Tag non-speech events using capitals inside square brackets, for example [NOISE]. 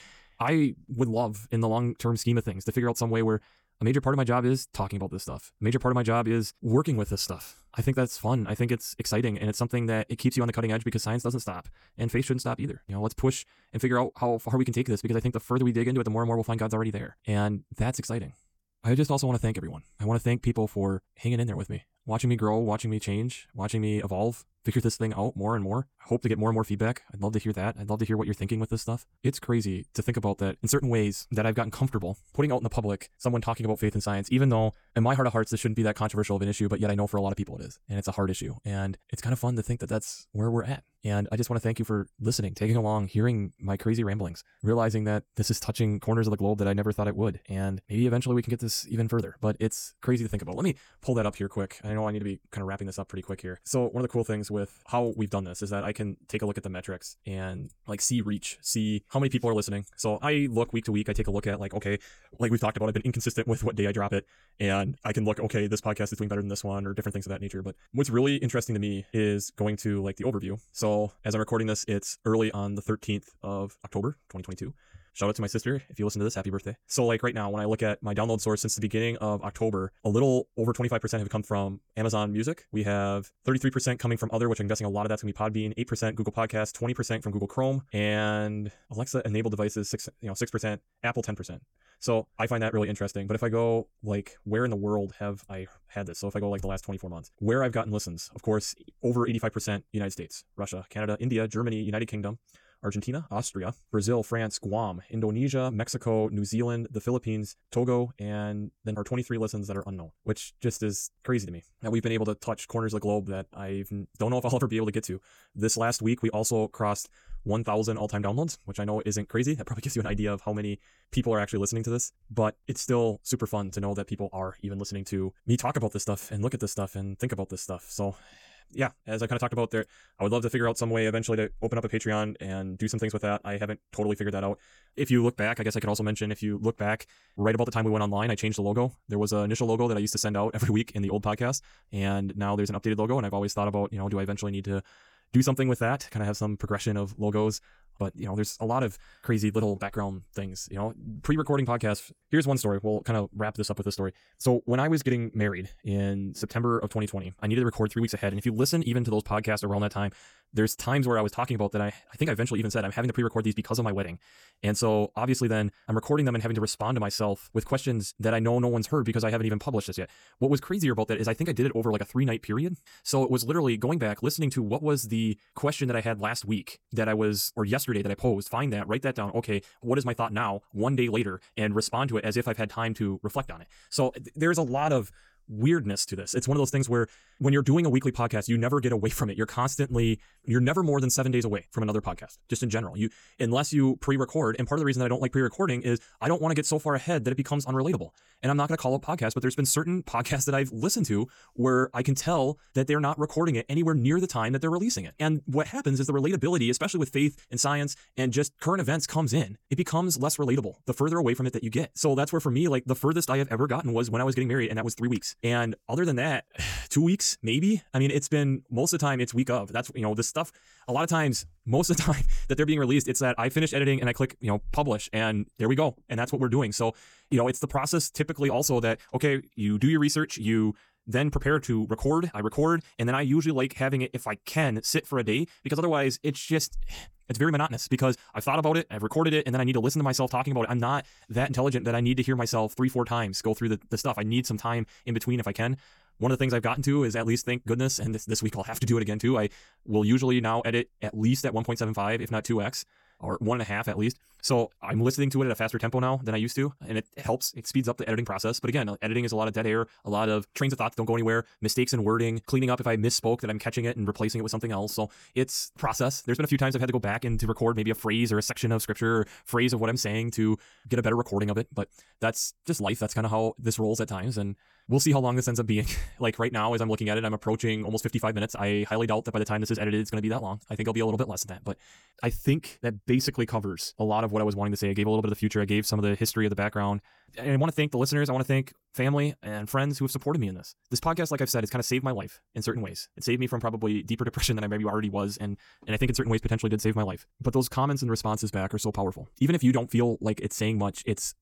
I would love in the long term scheme of things to figure out some way where a major part of my job is talking about this stuff. A major part of my job is working with this stuff. I think that's fun. I think it's exciting and it's something that it keeps you on the cutting edge because science doesn't stop and faith shouldn't stop either. You know, let's push and figure out how far we can take this because I think the further we dig into it, the more and more we'll find God's already there. And that's exciting. I just also want to thank everyone. I want to thank people for hanging in there with me, watching me grow, watching me change, watching me evolve. Figure this thing out more and more. I hope to get more and more feedback. I'd love to hear that. I'd love to hear what you're thinking with this stuff. It's crazy to think about that in certain ways that I've gotten comfortable putting out in the public, someone talking about faith and science, even though in my heart of hearts, this shouldn't be that controversial of an issue, but yet I know for a lot of people it is and it's a hard issue. And it's kind of fun to think that that's where we're at. And I just want to thank you for listening, taking along, hearing my crazy ramblings, realizing that this is touching corners of the globe that I never thought it would. And maybe eventually we can get this even further, but it's crazy to think about. Let me pull that up here quick. I know I need to be kind of wrapping this up pretty quick here. So, one of the cool things with how we've done this is that I can take a look at the metrics and like, see, reach, see how many people are listening. So, I look week to week, I take a look at, like, okay, like we've talked about, I've been inconsistent with what day I drop it. And I can look, okay, this podcast is doing better than this one or different things of that nature. But what's really interesting to me is going to like the overview. So, as I'm recording this, it's early on the 13th of October, 2022. Shout out to my sister if you listen to this happy birthday. So like right now when I look at my download source since the beginning of October, a little over 25% have come from Amazon Music. We have 33% coming from other which I'm guessing a lot of that's going to be Podbean, 8% Google Podcasts, 20% from Google Chrome and Alexa enabled devices 6, you know, 6%, Apple 10%. So, I find that really interesting. But if I go like, where in the world have I had this? So, if I go like the last 24 months, where I've gotten listens, of course, over 85% United States, Russia, Canada, India, Germany, United Kingdom, Argentina, Austria, Brazil, France, Guam, Indonesia, Mexico, New Zealand, the Philippines, Togo, and then are 23 listens that are unknown, which just is crazy to me that we've been able to touch corners of the globe that I n- don't know if I'll ever be able to get to. This last week, we also crossed 1,000 all-time downloads, which I know isn't crazy. That probably gives you an idea of how many people are actually listening to this, but it's still super fun to know that people are even listening to. Me talk about this stuff and look at this stuff and think about this stuff. So yeah, as I've kind of talked about there, I would love to figure out some way eventually to open up a Patreon and do some things with that. I haven't totally figured that out. If you look back, I guess I could also mention, if you look back right about the time we went online, I changed the logo. There was an initial logo that I used to send out every week in the old podcast. And now there's an updated logo, and I've always thought about, you know, do I eventually need to do something with that? Kind of have some progression of logos. But, you know, there's a lot of crazy little background things, you know, pre-recording podcasts. Here's one story. We'll kind of wrap this up with this story. So when I was getting married, in September of 2020, I needed to record three weeks ahead. And if you listen even to those podcasts around that time, there's times where I was talking about that I I think I eventually even said I'm having to pre-record these because of my wedding. And so obviously then I'm recording them and having to respond to myself with questions that I know no one's heard because I haven't even published this yet. What was crazier about that is I think I did it over like a three night period. So it was literally going back, listening to what was the question that I had last week that I was, or yesterday that I posed, find that, write that down. Okay. What is my thought now, one day later, and respond to it as if I've had time to reflect on it. So there's a lot of weirdness to this. It's one of those things where. When you're doing a weekly podcast, you never get away from it. You're constantly, you're never more than seven days away from another podcast, just in general. You, unless you pre record. And part of the reason that I don't like pre recording is I don't want to get so far ahead that it becomes unrelatable. And I'm not going to call out podcasts, but there's been certain podcasts that I've listened to where I can tell. That they're not recording it anywhere near the time that they're releasing it. And what happens is the relatability, especially with faith and science and just current events, comes in. It becomes less relatable the further away from it that you get. So that's where, for me, like the furthest I have ever gotten was when I was getting married, and that was three weeks. And other than that, [SIGHS] two weeks, maybe i mean it's been most of the time it's week of that's you know the stuff a lot of times most of the time that they're being released it's that i finish editing and i click you know publish and there we go and that's what we're doing so you know it's the process typically also that okay you do your research you then prepare to record i record and then i usually like having it if i can sit for a day because otherwise it's just it's very monotonous because i've thought about it i've recorded it and then i need to listen to myself talking about it i'm not that intelligent that i need to hear myself three four times go through the the stuff i need some time in between if i can one of the things I've gotten to is at least thank goodness, and this, this week I'll have to do it again too. I will usually now edit at least at 1.75, if not 2x, or one and a half at least. So. I'm listening to it at a faster tempo now than I used to, and it helps. It speeds up the editing process. But again, editing is a lot of dead air, a lot of trains of thought that don't go anywhere, mistakes in wording, cleaning up if I misspoke that I'm catching it and replacing it with something else. So it's a process. There's been a few times I've had to go back and to record maybe a phrase or a section of scripture or phrase of what I'm saying to Get a better recording of it, but that's just life. That's kind of how this rolls at times, and we'll see how long this ends up being. [LAUGHS] Like right now, as I'm looking at it, I'm approaching almost 55 minutes. I highly doubt that by the time this is edited, it's going to be that long. I think it'll be a little bit less than that, but I think that basically covers a lot of what I was wanting to say. I gave a little bit of the future, I gave some of the history of the background. I want to thank the listeners. I want to thank family and friends who have supported me in this. This podcast, like I've said, has kind of saved my life in certain ways. It saved me from probably deeper depression than I maybe already was, and and I think in certain ways potentially did save my life. But those comments and responses back are so powerful. Even if you don't feel like it's saying much, it's